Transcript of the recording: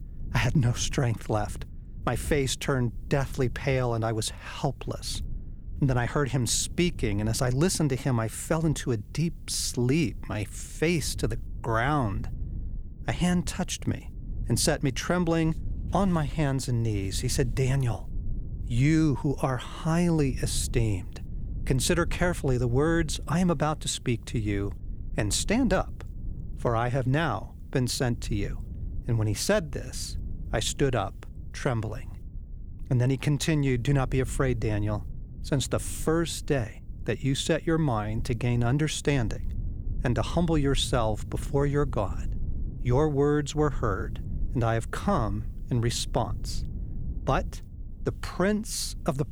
I had no strength left. My face turned deathly pale, and I was helpless. And then I heard him speaking, and as I listened to him, I fell into a deep sleep, my face to the ground. A hand touched me and set me trembling on my hands and knees. He said, Daniel, you who are highly esteemed, consider carefully the words I am about to speak to you and stand up, for I have now been sent to you. And when he said this, I stood up, trembling. And then he continued, Do not be afraid, Daniel. Since the first day that you set your mind to gain understanding and to humble yourself before your God, your words were heard, and I have come in response. But the prince of the